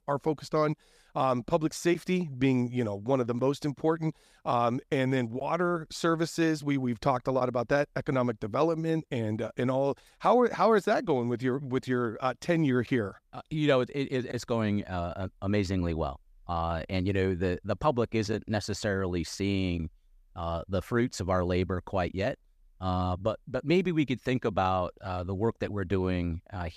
are focused on, um, public safety being you know one of the most important, um, and then water services. We we've talked a lot about that, economic development, and uh, and all. How are, how is that going with your with your uh, tenure here? Uh, you know, it, it, it's going uh, amazingly well. Uh, and, you know, the, the public isn't necessarily seeing uh, the fruits of our labor quite yet. Uh, but, but maybe we could think about uh, the work that we're doing uh,